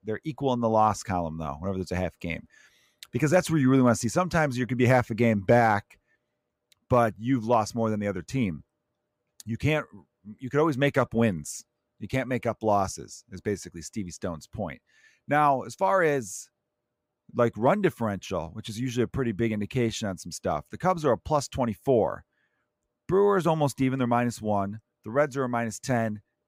they're equal in the loss column, though, whenever there's a half game, because that's where you really want to see. Sometimes you could be half a game back, but you've lost more than the other team. You can't, you could always make up wins. You can't make up losses, is basically Stevie Stone's point. Now, as far as like run differential, which is usually a pretty big indication on some stuff, the Cubs are a plus 24. Brewers almost even. They're minus one. The Reds are a minus 10.